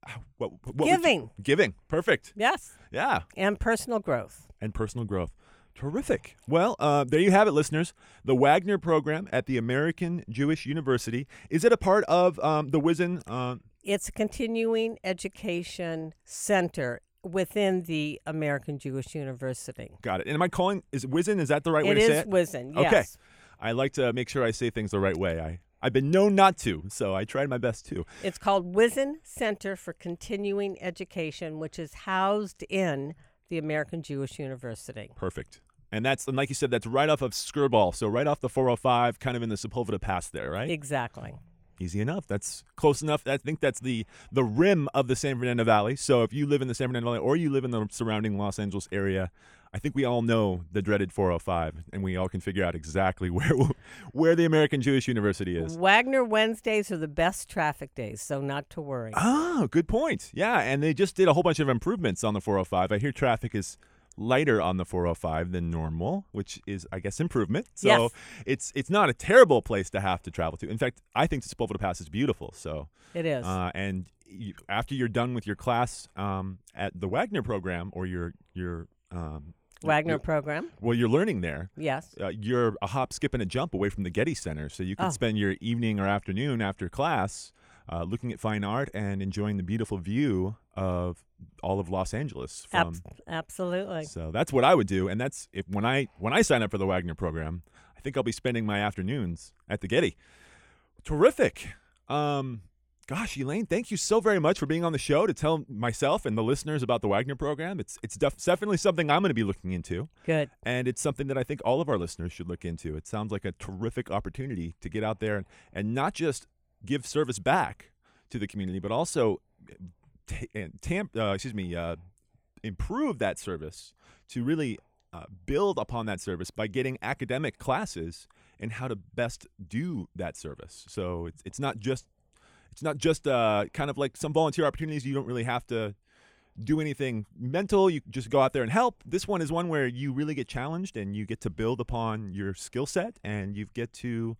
what, what giving. You, giving. Perfect. Yes. Yeah. And personal growth. And personal growth. Terrific. Well, uh, there you have it, listeners. The Wagner program at the American Jewish University. Is it a part of um, the Wizen um uh, it's a continuing education center within the American Jewish University. Got it. And am I calling Is it Wizen? Is that the right way it to say it? It is Wizen. Yes. Okay. I like to make sure I say things the right way. I, I've been known not to, so I tried my best to. It's called Wizen Center for Continuing Education, which is housed in the American Jewish University. Perfect. And that's, and like you said, that's right off of Skirball. So right off the 405, kind of in the Sepulveda Pass there, right? Exactly. Easy enough. That's close enough. I think that's the the rim of the San Fernando Valley. So if you live in the San Fernando Valley or you live in the surrounding Los Angeles area, I think we all know the dreaded 405, and we all can figure out exactly where where the American Jewish University is. Wagner Wednesdays are the best traffic days, so not to worry. Oh, ah, good point. Yeah, and they just did a whole bunch of improvements on the 405. I hear traffic is lighter on the 405 than normal which is i guess improvement so yes. it's it's not a terrible place to have to travel to in fact i think the spolva pass is beautiful so it is uh, and you, after you're done with your class um, at the wagner program or your your um, wagner your, your, program well you're learning there yes uh, you're a hop skip and a jump away from the getty center so you can oh. spend your evening or afternoon after class uh, looking at fine art and enjoying the beautiful view of all of Los Angeles, from, absolutely. So that's what I would do, and that's if when I when I sign up for the Wagner program, I think I'll be spending my afternoons at the Getty. Terrific. Um, gosh, Elaine, thank you so very much for being on the show to tell myself and the listeners about the Wagner program. It's it's def- definitely something I'm going to be looking into. Good, and it's something that I think all of our listeners should look into. It sounds like a terrific opportunity to get out there and and not just give service back to the community, but also. T- and tamp uh, excuse me uh improve that service to really uh build upon that service by getting academic classes and how to best do that service so it's it's not just it's not just uh kind of like some volunteer opportunities you don 't really have to do anything mental you just go out there and help this one is one where you really get challenged and you get to build upon your skill set and you get to